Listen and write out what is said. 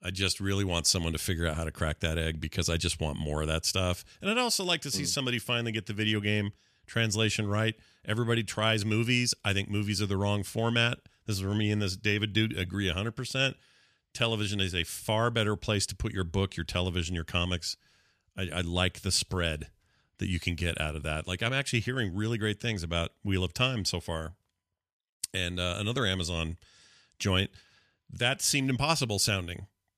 I just really want someone to figure out how to crack that egg because I just want more of that stuff. And I'd also like to see mm. somebody finally get the video game translation right. Everybody tries movies. I think movies are the wrong format. This is for me and this David dude agree 100%. Television is a far better place to put your book, your television, your comics. I, I like the spread that you can get out of that. Like I'm actually hearing really great things about Wheel of Time so far and uh, another Amazon joint. That seemed impossible sounding.